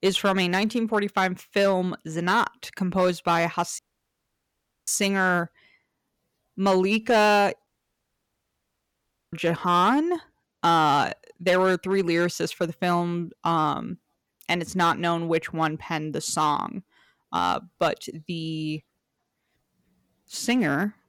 Is from a 1945 film Zanat, composed by Hasif Singer Malika Jahan. Uh, there were three lyricists for the film, um, and it's not known which one penned the song. Uh, but the singer